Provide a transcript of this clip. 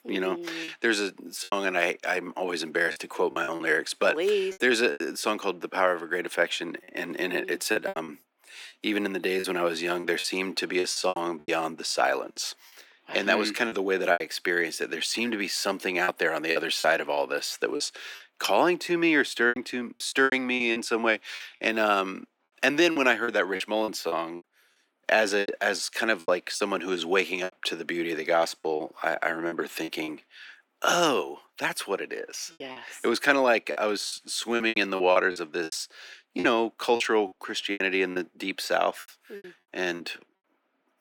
You know, mm. there's a song, and I—I'm always embarrassed to quote my own lyrics, but Please. there's a song called "The Power of a Great Affection," and, and mm. it, it said, um, "Even in the days when I was young, there seemed to be a song beyond the silence," mm-hmm. and that was kind of the way that I experienced it. There seemed to be something out there on the other side of all this that was. Calling to me or stirring to stirring me in some way, and um and then when I heard that Rich Mullins song, as a as kind of like someone who is waking up to the beauty of the gospel, I I remember thinking, oh that's what it is. Yes, it was kind of like I was swimming in the waters of this, you know, cultural Christianity in the deep South, mm. and